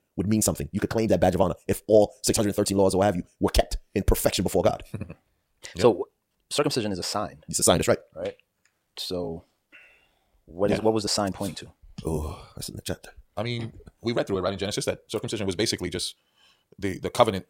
would mean something you could claim that badge of honor if all 613 laws or what have you were kept in perfection before god yep. so w- circumcision is a sign it's a sign that's right all right so what yeah. is what was the sign pointing to? Oh, that's in the chapter. I mean, we read through it right in Genesis that circumcision was basically just the the covenant